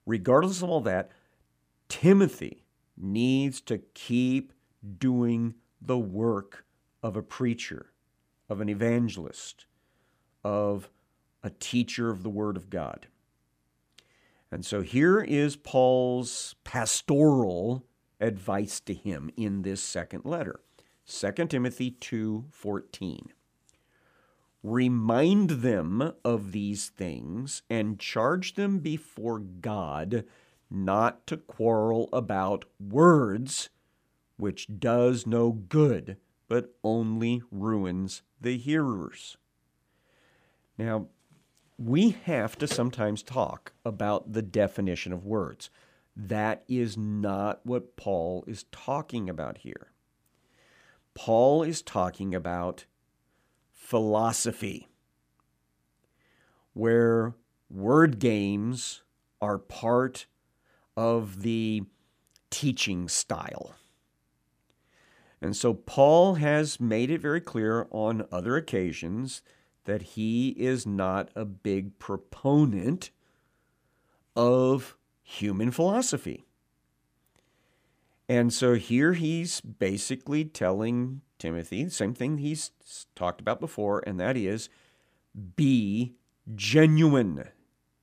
regardless of all that, Timothy needs to keep doing the work of a preacher of an evangelist of a teacher of the word of god and so here is paul's pastoral advice to him in this second letter 2 timothy 2:14 2, remind them of these things and charge them before god not to quarrel about words which does no good but only ruins the hearers. Now, we have to sometimes talk about the definition of words. That is not what Paul is talking about here. Paul is talking about philosophy, where word games are part of the teaching style. And so, Paul has made it very clear on other occasions that he is not a big proponent of human philosophy. And so, here he's basically telling Timothy the same thing he's talked about before, and that is be genuine,